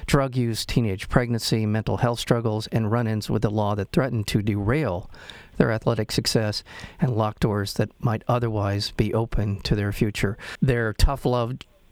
drug use, teenage pregnancy, mental health struggles, and run ins with the law that threatened to derail their athletic success, and lock doors that might otherwise be open to their future. Their tough-loved